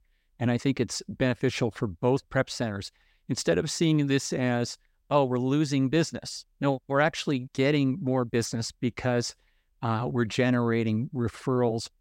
and i think it's beneficial for both prep centers instead of seeing this as oh we're losing business no we're actually getting more business because uh, we're generating referrals